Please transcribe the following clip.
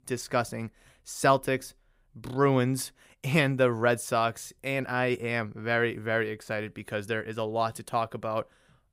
discussing Celtics, Bruins and the Red Sox and I am very very excited because there is a lot to talk about